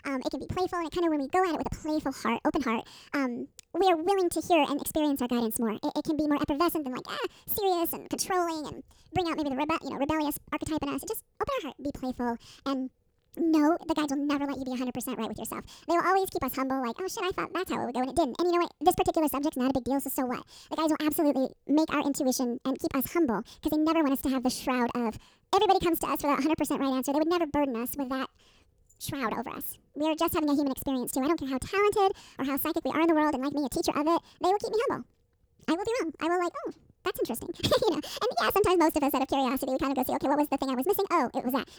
Um, it can be playful, and it kind of when we go at it with a playful heart, open heart um we are willing to hear and experience our guidance more it, it can be more effervescent than like ah eh, serious and controlling and bring out maybe the rebel you know rebellious archetype in us it just open our heart be playful and no, the guides will never let you be 100% right with yourself. They will always keep us humble, like, oh shit, I thought that's how it would go and it didn't. And you know what? This particular subject's not a big deal. So, so what? The guides will absolutely make our intuition and keep us humble because they never want us to have the shroud of everybody comes to us for the 100% right answer. They would never burden us with that shroud over us we are just having a human experience too i don't care how talented or how psychic we are in the world and like me a teacher of it they will keep me humble i will be wrong i will like oh that's interesting you know and yeah sometimes most of us out of curiosity we kind of go see okay what was the thing i was missing oh it was that